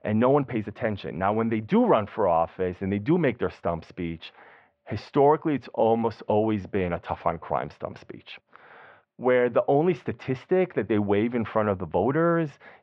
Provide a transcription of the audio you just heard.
and no one pays attention. Now, when they do run for office and they do make their stump speech, historically it's almost always been a tough-on-crime stump speech. Where the only statistic that they wave in front of the voters